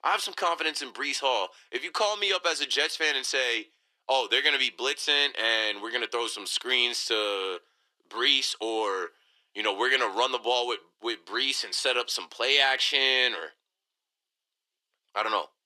I have some confidence in Brees Hall. If you call me up as a Jets fan and say, Oh, they're gonna be blitzing and we're gonna throw some screens to Brees or, you know, we're gonna run the ball with with Brees and set up some play action, or I don't know.